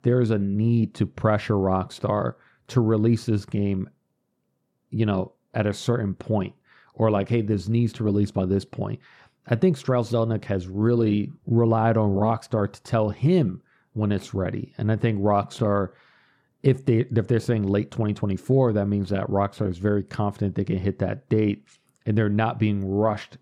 there is a need to pressure Rockstar to release this game, you know, at a certain point, or like, hey, this needs to release by this point. I think Strauss Zelnik has really relied on Rockstar to tell him when it's ready. And I think Rockstar, if they if they're saying late 2024, that means that Rockstar is very confident they can hit that date and they're not being rushed